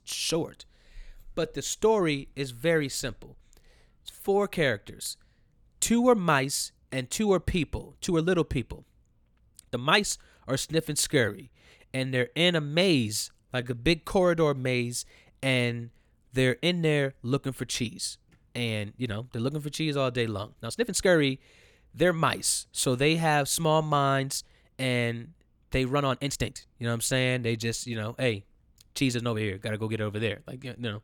short, but the story is very simple. Four characters. Two are mice and two are people. Two are little people. The mice are sniffing Scurry. And they're in a maze, like a big corridor maze, and they're in there looking for cheese. And, you know, they're looking for cheese all day long. Now sniffing Scurry, they're mice. So they have small minds and they run on instinct. You know what I'm saying? They just, you know, hey, cheese isn't over here. Gotta go get it over there. Like you know,